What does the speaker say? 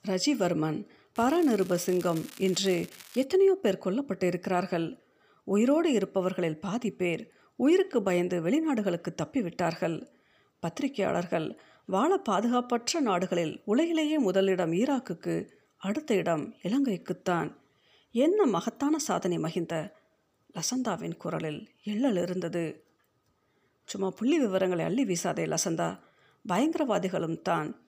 ரஜிவர்மன் சிங்கம் என்று எத்தனையோ பேர் கொல்லப்பட்டிருக்கிறார்கள் உயிரோடு இருப்பவர்களில் பாதி பேர் உயிருக்கு பயந்து வெளிநாடுகளுக்கு தப்பிவிட்டார்கள் பத்திரிகையாளர்கள் வாழ பாதுகாப்பற்ற நாடுகளில் உலகிலேயே முதலிடம் ஈராக்குக்கு அடுத்த இடம் இலங்கைக்குத்தான் என்ன மகத்தான சாதனை மகிந்த லசந்தாவின் குரலில் எள்ளல் இருந்தது சும்மா புள்ளி விவரங்களை அள்ளி வீசாதே லசந்தா பயங்கரவாதிகளும்